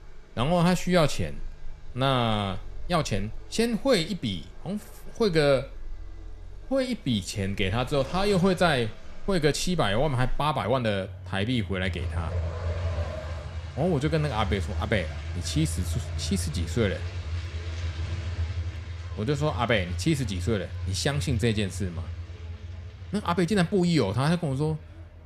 ，然后他需要钱。”那要钱，先汇一笔，汇、哦、个汇一笔钱给他之后，他又会再汇个七百万、还八百万的台币回来给他。然、哦、后我就跟那个阿贝说：“阿贝，你七十岁、七十几岁了，我就说阿贝，你七十几岁了，你相信这件事吗？”那阿贝竟然不疑哦，他，还跟我说